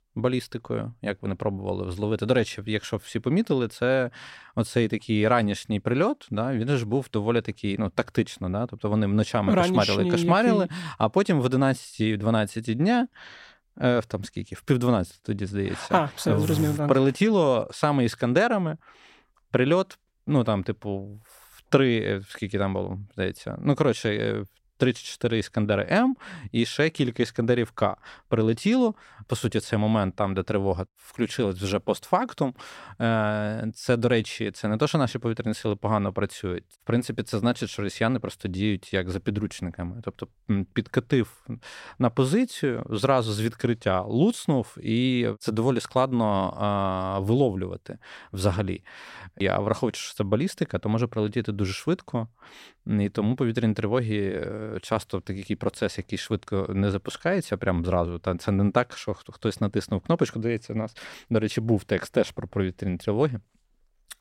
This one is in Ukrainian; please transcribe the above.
Балістикою, як вони пробували взловити. До речі, якщо всі помітили, це цей такий ранішній прильот, да, він ж був доволі такий, ну тактично. Да? Тобто вони ночами кошмарили кошмарили, який... а потім в 11 12 дня, в скільки, в ті тоді здається, а, в... зрозумію, да. прилетіло саме іскандерами. Прильот, ну там, типу, в три, скільки там було, здається. Ну, коротше, 34 іскандери М, і ще кілька «Іскандерів-К» прилетіло. По суті, цей момент там, де тривога включилась вже постфактум. Це, до речі, це не те, що наші повітряні сили погано працюють. В принципі, це значить, що росіяни просто діють як за підручниками. Тобто, підкатив на позицію, зразу з відкриття луцнув. І це доволі складно виловлювати взагалі. Я враховую, що це балістика, то може прилетіти дуже швидко, і тому повітряні тривоги. Часто такий процес, який швидко не запускається прямо зразу. Це не так, що хто хтось натиснув кнопочку. Дається, у нас. До речі, був текст теж про повітряні тривоги.